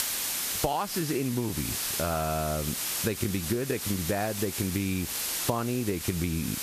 bosses in movies uh, they can be good, they can be bad, they can be funny, they can be